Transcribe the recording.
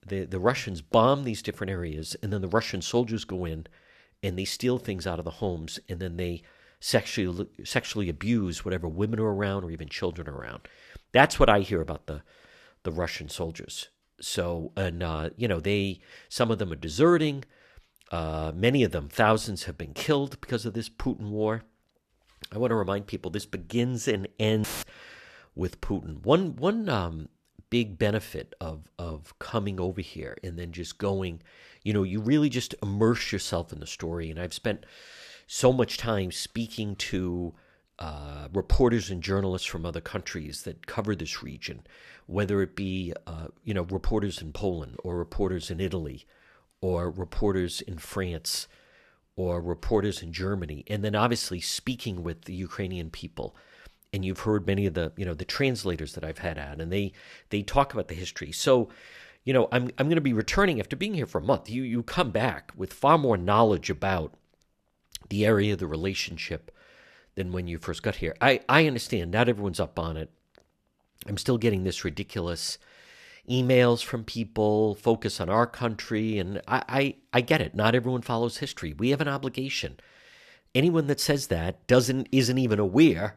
the the Russians bomb these different areas and then the Russian soldiers go in and they steal things out of the homes and then they sexually sexually abuse whatever women are around or even children around that's what i hear about the the russian soldiers so and uh you know they some of them are deserting uh many of them thousands have been killed because of this putin war i want to remind people this begins and ends with putin one one um big benefit of of coming over here and then just going you know you really just immerse yourself in the story and i've spent so much time speaking to uh, reporters and journalists from other countries that cover this region, whether it be uh, you know reporters in Poland or reporters in Italy or reporters in France or reporters in Germany, and then obviously speaking with the Ukrainian people and you've heard many of the you know the translators that I've had at and they, they talk about the history so you know I'm, I'm going to be returning after being here for a month you you come back with far more knowledge about the area of the relationship than when you first got here I, I understand not everyone's up on it i'm still getting this ridiculous emails from people focus on our country and I, I, I get it not everyone follows history we have an obligation anyone that says that doesn't isn't even aware